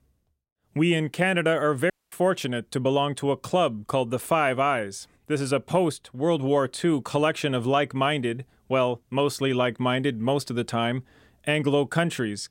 We in Canada are very fortunate to belong to a club called the Five Eyes. This is a post World War II collection of like minded, well, mostly like minded, most of the time. Anglo countries,